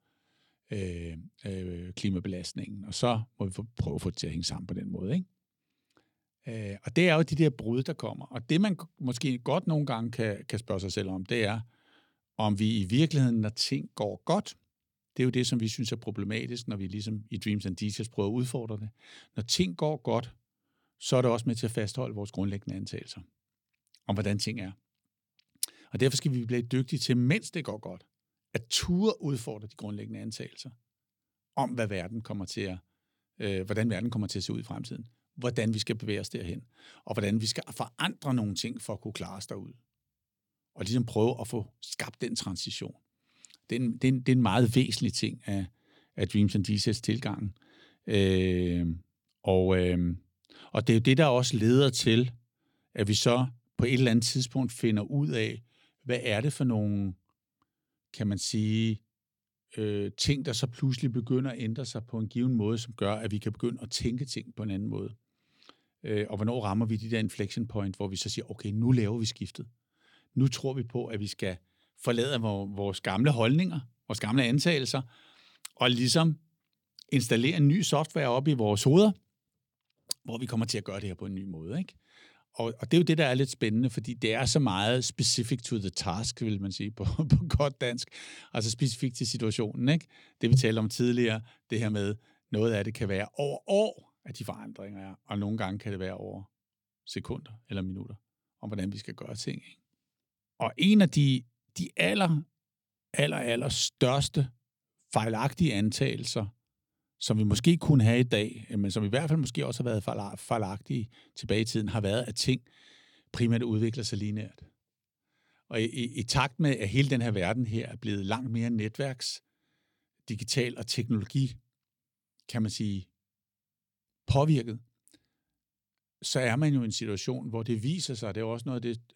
øh, øh, klimabelastningen, og så må vi prøve at få det til at hænge sammen på den måde. Ikke? Øh, og det er jo de der brud, der kommer. Og det, man måske godt nogle gange kan, kan spørge sig selv om, det er, om vi i virkeligheden, når ting går godt, det er jo det, som vi synes er problematisk, når vi ligesom i Dreams and Details prøver at udfordre det. Når ting går godt, så er det også med til at fastholde vores grundlæggende antagelser om, hvordan ting er. Og derfor skal vi blive dygtige til, mens det går godt, at ture udfordre de grundlæggende antagelser om, hvad verden kommer til at, øh, hvordan verden kommer til at se ud i fremtiden. Hvordan vi skal bevæge os derhen. Og hvordan vi skal forandre nogle ting for at kunne klare os derud. Og ligesom prøve at få skabt den transition. Det er, en, det, er en, det er en meget væsentlig ting af, af Dreams and Decides tilgangen. tilgang. Øh, og, øh, og det er jo det, der også leder til, at vi så på et eller andet tidspunkt finder ud af, hvad er det for nogle, kan man sige, øh, ting, der så pludselig begynder at ændre sig på en given måde, som gør, at vi kan begynde at tænke ting på en anden måde. Øh, og hvornår rammer vi de der inflection point, hvor vi så siger, okay, nu laver vi skiftet. Nu tror vi på, at vi skal forlader vores gamle holdninger, vores gamle antagelser, og ligesom installerer en ny software op i vores hoveder, hvor vi kommer til at gøre det her på en ny måde. Ikke? Og, det er jo det, der er lidt spændende, fordi det er så meget specific to the task, vil man sige, på, på godt dansk. Altså specifikt til situationen. Ikke? Det, vi talte om tidligere, det her med, noget af det kan være over år, at de forandringer er, og nogle gange kan det være over sekunder eller minutter, om hvordan vi skal gøre ting. Ikke? Og en af de de aller, aller, aller største fejlagtige antagelser, som vi måske kunne have i dag, men som i hvert fald måske også har været fejlagtige tilbage i tiden, har været at ting, primært udvikler sig lineært. Og i, i, i takt med, at hele den her verden her er blevet langt mere netværks, digital og teknologi, kan man sige, påvirket så er man jo i en situation, hvor det viser sig, det er jo også noget af det,